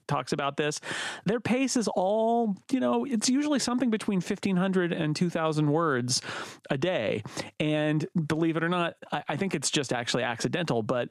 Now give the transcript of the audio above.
talks about this. Their pace is all, you know, it's usually something between 1,500 and 2,000 words a day. And believe it or not, I think it's just actually accidental, but